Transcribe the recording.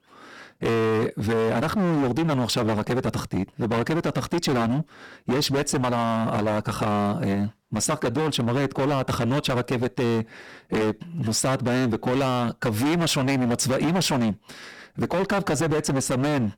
uh, ואנחנו יורדים לנו עכשיו לרכבת התחתית, וברכבת התחתית שלנו יש בעצם על הככה uh, מסך גדול שמראה את כל התחנות שהרכבת uh, uh, נוסעת בהן, וכל הקווים השונים עם הצבעים השונים. וכל קו כזה בעצם מסמן